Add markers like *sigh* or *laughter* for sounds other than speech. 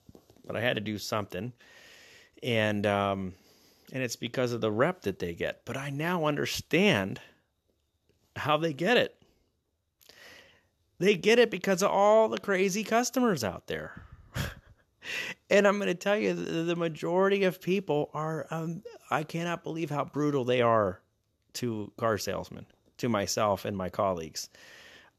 but I had to do something. And um, and it's because of the rep that they get. But I now understand how they get it. They get it because of all the crazy customers out there. *laughs* and I'm going to tell you, the majority of people are. Um, I cannot believe how brutal they are. To car salesmen, to myself and my colleagues,